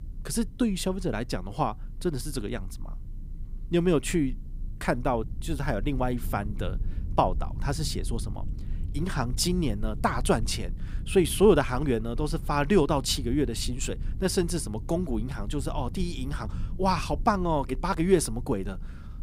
。可是对于消费者来讲的话，真的是这个样子吗？你有没有去看到？就是还有另外一番的报道，它是写说什么？银行今年呢大赚钱，所以所有的行员呢都是发六到七个月的薪水。那甚至什么公股银行就是哦，第一银行哇，好棒哦，给八个月什么鬼的